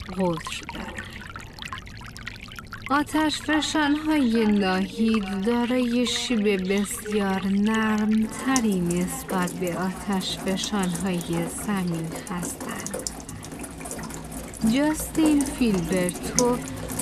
قطر دارد. آتشفشان ناهید دارای شیب بسیار نرم ترین نسبت به آتشفشان زمین هستند. جاستین فیلبرتو،